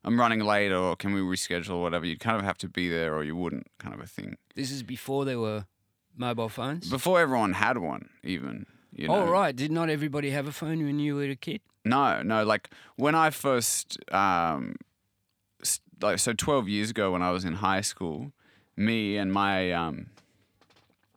I'm running late," or "Can we reschedule?" or whatever. You kind of have to be there, or you wouldn't kind of a thing. This is before there were mobile phones. Before everyone had one, even. You know? Oh, right. Did not everybody have a phone when you were a kid? No, no. Like when I first, um, st- like, so twelve years ago, when I was in high school, me and my a um,